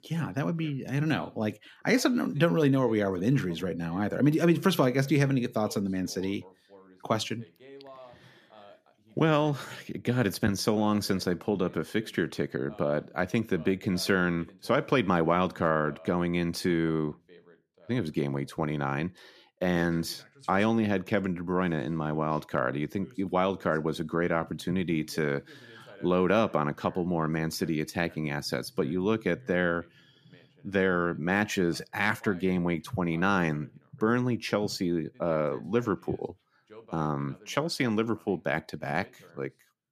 yeah, that would be. I don't know. Like, I guess I don't, don't really know where we are with injuries right now either. I mean, do, I mean, first of all, I guess do you have any good thoughts on the Man City question? Well, God, it's been so long since I pulled up a fixture ticker, but I think the big concern. So I played my wild card going into, I think it was game week twenty nine. And I only had Kevin De Bruyne in my wild card. You think the wild card was a great opportunity to load up on a couple more Man City attacking assets. But you look at their their matches after Game Week 29, Burnley, Chelsea, uh, Liverpool. Um, Chelsea and Liverpool back to back, like